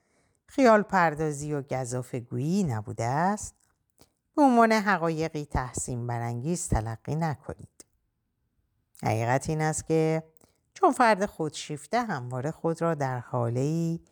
خیال پردازی و گذاف گویی نبوده است به عنوان حقایقی تحسین برانگیز تلقی نکنید حقیقت این است که چون فرد خودشیفته همواره خود را در حاله ای